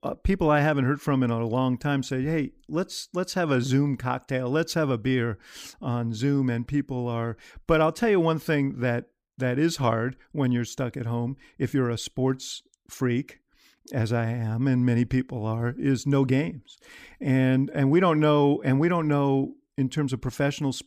people I haven't heard from in a long time say, "Hey, let's let's have a Zoom cocktail. Let's have a beer on Zoom." And people are. But I'll tell you one thing that, that is hard when you're stuck at home. If you're a sports freak as i am and many people are is no games and, and we don't know and we don't know in terms of professional